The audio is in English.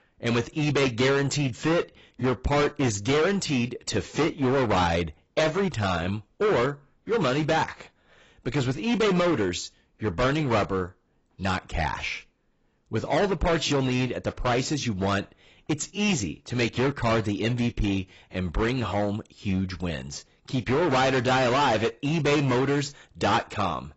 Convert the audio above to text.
And with eBay Guaranteed Fit, your part is guaranteed to fit your ride every time or your money back. Because with eBay Motors, you're burning rubber, not cash. With all the parts you'll need at the prices you want, it's easy to make your car the MVP and bring home huge wins. Keep your ride or die alive at ebaymotors.com.